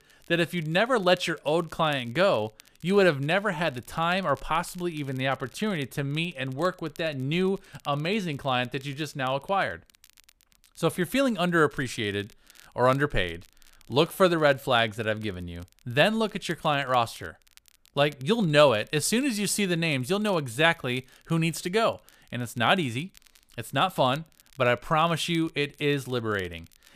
that if you'd never let your old client go, you would have never had the time or possibly even the opportunity to meet and work with that new amazing client that you just now acquired. So, if you're feeling underappreciated or underpaid, look for the red flags that I've given you. Then look at your client roster. Like, you'll know it. As soon as you see the names, you'll know exactly who needs to go. And it's not easy, it's not fun, but I promise you, it is liberating.